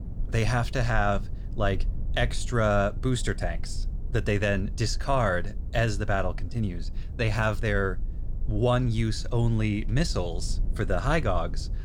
they have to have like extra booster tanks that they then discard as the battle continues. They have their one use only missiles for the highgogs